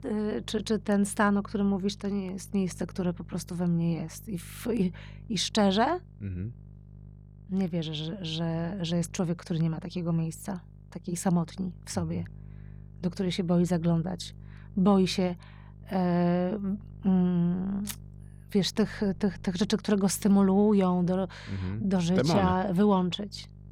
y, czy, czy ten stan, o którym mówisz, to nie jest miejsce, które po prostu we mnie jest. I, w, i, i szczerze? Mhm. Nie wierzę, że, że, że jest człowiek, który nie ma takiego miejsca, takiej samotni w sobie, mhm. do której się boi zaglądać. Boi się, e, m, wiesz, tych, tych, tych rzeczy, które go stymulują do, mhm. do życia, Demony. wyłączyć.